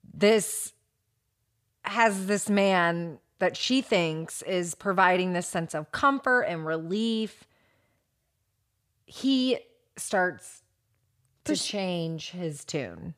This has this man that she thinks is providing this sense of comfort and relief. He starts to Push. change his tune.